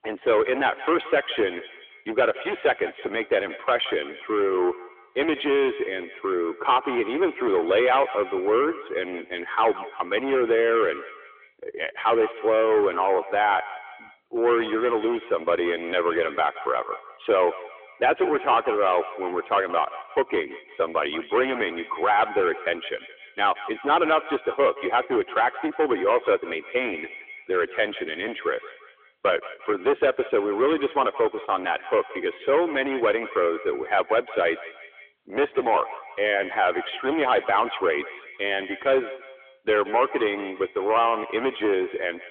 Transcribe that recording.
and so in that first section You've got a few seconds to make that impression through images and through copy and even through the layout of the words and and how how many are there and how they flow and all of that, or you're gonna lose somebody and never get them back forever. So that's what we're talking about when we're talking about hooking somebody. You bring them in, you grab their attention. Now it's not enough just to hook. You have to attract people, but you also have to maintain their attention and interest. But for this episode we really just want to focus on that hook because so many wedding pros that have websites miss the mark and have extremely high bounce rates and because they're marketing with the wrong images and